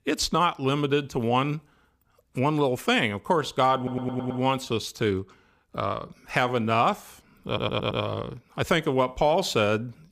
it's not limited to one, one little thing of course God wants us to uh, have enough uh, I think of what Paul said